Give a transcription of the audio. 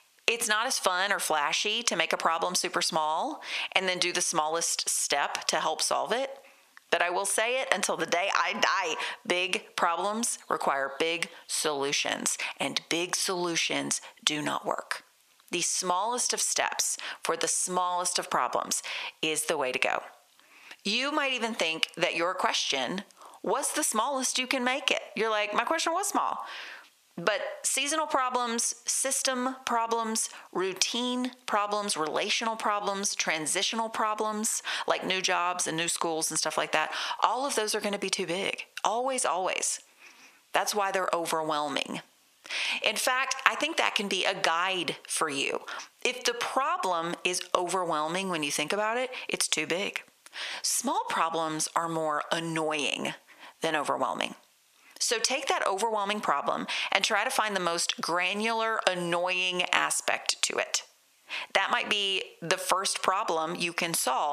It's not as fun or flashy to make a problem super small and then do the smallest step to help solve it. But I will say it until the day I die. Big problems require big solutions, and big solutions do not work. The smallest of steps for the smallest of problems is the way to go. You might even think that your question was the smallest you can make it. You're like, my question was small. But seasonal problems, system problems, Routine problems, relational problems, transitional problems like new jobs and new schools and stuff like that, all of those are going to be too big. Always, always. That's why they're overwhelming. In fact, I think that can be a guide for you. If the problem is overwhelming when you think about it, it's too big. Small problems are more annoying than overwhelming. So, take that overwhelming problem and try to find the most granular, annoying aspect to it. That might be the first problem you can